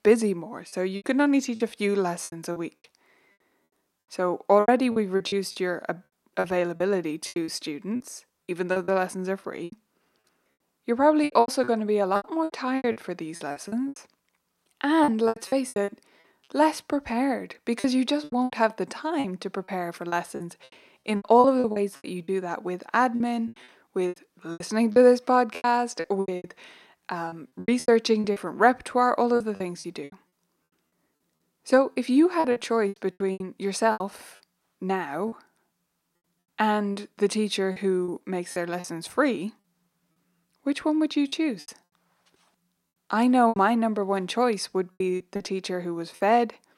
busy more so you can only teach a few lessons a week so already we've reduced your availability to students even though the lessons are free you're probably also going to be a lot more tired for these lessons. And let's face it, less prepared because you just won't have the time to prepare for lessons in all of the ways that you do that with admin, with listening to this podcast, with um, researching different repertoire, all of the things you do. So if you had a choice between yourself now and the teacher who makes their lessons free. Which one would you choose? I know my number one choice would be the teacher who was fed